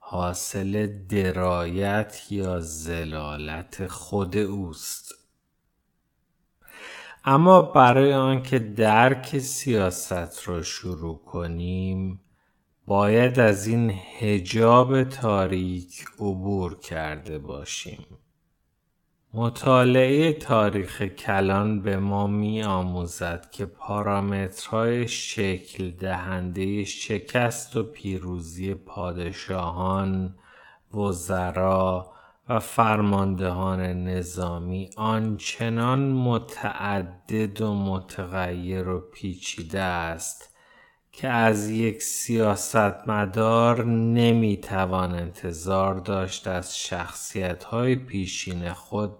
حاصل درایت یا زلالت خود اوست. اما برای آنکه درک سیاست را شروع کنیم باید از این هجاب تاریک عبور کرده باشیم مطالعه تاریخ کلان به ما می آموزد که پارامترهای شکل دهنده شکست و پیروزی پادشاهان، وزرا و فرماندهان نظامی آنچنان متعدد و متغیر و پیچیده است که از یک سیاستمدار نمیتوان انتظار داشت از شخصیت‌های پیشین خود